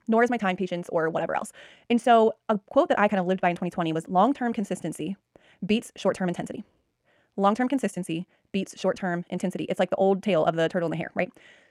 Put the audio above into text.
Nor is my time, patience, or whatever else. And so A quote that I kind of lived by in 2020 was long term consistency beats short term intensity. Long term consistency beats short term intensity. It's like the old tale of the turtle and the hare, right?